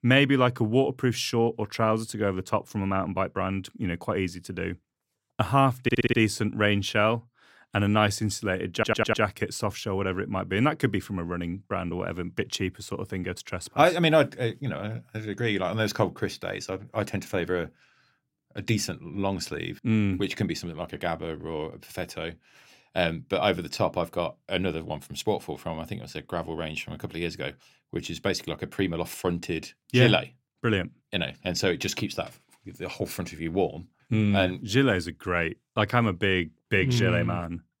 maybe like a waterproof short or trousers to go over the top from a mountain bike brand, you know, quite easy to do. A half decent rain shell and a nice insulated jacket, soft shell, whatever it might be. And that could be from a running brand or whatever, a bit cheaper sort of thing, go to trespass. I, I mean, I'd, uh, you know, i agree. Like on those cold, crisp days, I, I tend to favor a, a decent long sleeve, mm. which can be something like a gabber or a perfetto, um, but over the top, I've got another one from Sportful from I think it was a Gravel range from a couple of years ago, which is basically like a Primaloft fronted yeah. gilet. Brilliant, you know. And so it just keeps that the whole front of you warm. Mm. And gilets are great. Like I'm a big, big mm. gilet man.